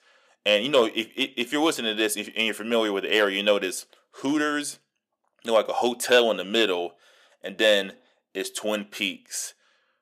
and you know if, if, if you're listening to this and you're familiar with the area you know this hooters you know, like a hotel in the middle and then it's twin peaks